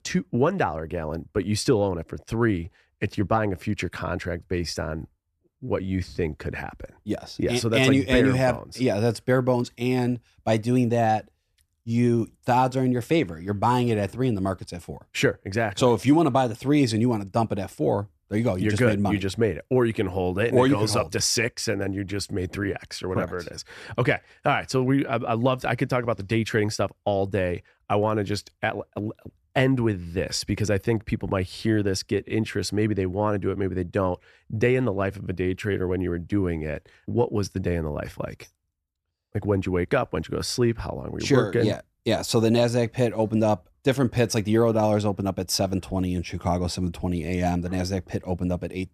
two, one dollar a gallon, but you still own it for three. If you're buying a future contract based on what you think could happen, yes, yeah. And, so that's and like you, bare and you bones, have, yeah. That's bare bones, and by doing that. You, the odds are in your favor. You're buying it at three, and the market's at four. Sure, exactly. So if you want to buy the threes and you want to dump it at four, there you go. You You're just good. Made money. You just made it, or you can hold it. and or it goes up to six, and then you just made three x or whatever Correct. it is. Okay, all right. So we, I, I loved. I could talk about the day trading stuff all day. I want to just at, end with this because I think people might hear this, get interest. Maybe they want to do it. Maybe they don't. Day in the life of a day trader. When you were doing it, what was the day in the life like? Like when'd you wake up? When'd you go to sleep? How long were you sure, working? Sure. Yeah. Yeah. So the Nasdaq pit opened up. Different pits. Like the Euro Dollars opened up at seven twenty in Chicago, seven twenty a.m. The Nasdaq pit opened up at eight